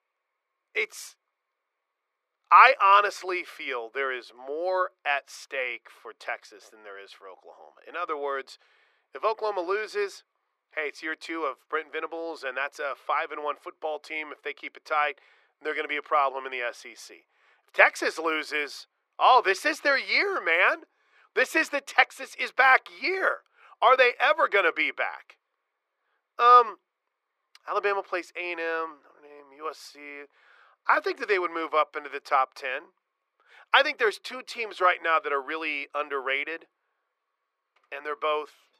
It's – I honestly feel there is more at stake for Texas than there is for Oklahoma. In other words – if Oklahoma loses, hey, it's year two of Brent and Venables, and that's a five and one football team. If they keep it tight, they're going to be a problem in the SEC. If Texas loses, oh, this is their year, man. This is the Texas is back year. Are they ever going to be back? Um, Alabama plays a And M. USC. I think that they would move up into the top ten. I think there's two teams right now that are really underrated, and they're both.